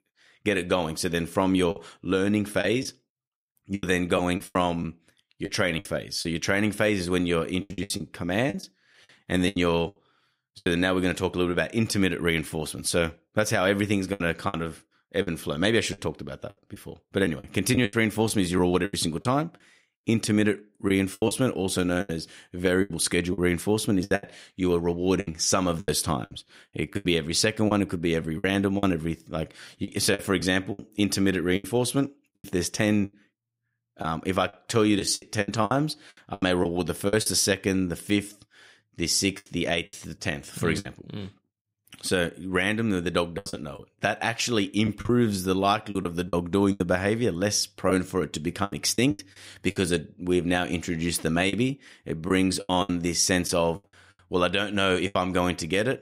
get it going. So then, from your learning phase, you're then going from your training phase. So your training phase is when you're introducing commands, and then you're. So then now we're going to talk a little bit about intermittent reinforcement. So that's how everything's going to kind of ebb and flow. Maybe I should have talked about that before. But anyway, continuous reinforcement is your reward every single time. Intermittent reinforcement, also known as variable schedule reinforcement is that you are rewarding some of those times. it could be every second one, it could be every random one every like you, so for example, intermittent reinforcement if there's ten um, if I tell you to sit ten times, I may reward the first, the second, the fifth, the sixth, the eighth the tenth for mm. example mm. So random that the dog doesn't know it. That actually improves the likelihood of the dog doing the behaviour. Less prone for it to become extinct because it, we've now introduced the maybe. It brings on this sense of, well, I don't know if I'm going to get it.